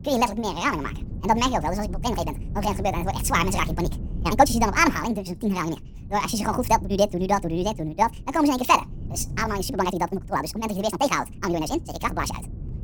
kun je letterlijk meer herhalingen maken. En dat merk ik ook wel. Dus als ik training aan het geven ben, bent, op een gegeven moment gebeurt en het wordt echt zwaar. Mensen raken in paniek. Ja. En coaches je dan op ademhaling, je zo'n tien herhalingen meer. Door als je ze gewoon goed vertelt, doe nu dit, doe nu dat, doe nu dit, doe nu dat, dan komen ze in één keer verder. Dus ademhaling is super belangrijk dat je dat onder controle houdt. Dus op het moment dat je de weerstand tegenhoudt, adem je door je neus in, zet je kracht, blaas je uit.